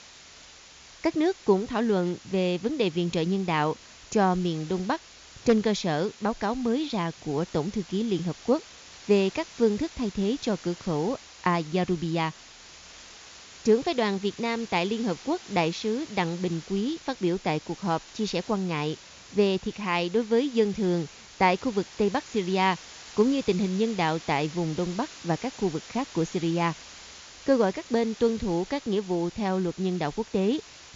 Các nước cũng thảo luận về vấn đề viện trợ nhân đạo cho miền Đông Bắc trên cơ sở báo cáo mới ra của Tổng thư ký Liên Hợp Quốc về các phương thức thay thế cho cửa khẩu Ayarubia. Trưởng phái đoàn Việt Nam tại Liên Hợp Quốc Đại sứ Đặng Bình Quý phát biểu tại cuộc họp chia sẻ quan ngại về thiệt hại đối với dân thường tại khu vực Tây Bắc Syria, cũng như tình hình nhân đạo tại vùng Đông Bắc và các khu vực khác của Syria. Cơ gọi các bên tuân thủ các nghĩa vụ theo luật nhân đạo quốc tế,